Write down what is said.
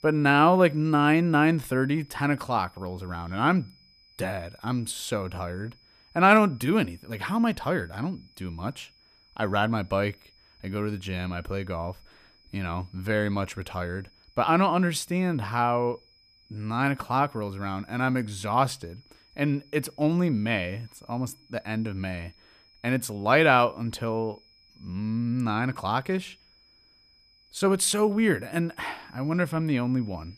but now like 9 9.30 10 o'clock rolls around and i'm dead i'm so tired and i don't do anything like how am i tired i don't do much i ride my bike i go to the gym i play golf you know very much retired but i don't understand how Nine o'clock rolls around and I'm exhausted. And it's only May. It's almost the end of May. And it's light out until nine o'clock ish. So it's so weird. And I wonder if I'm the only one.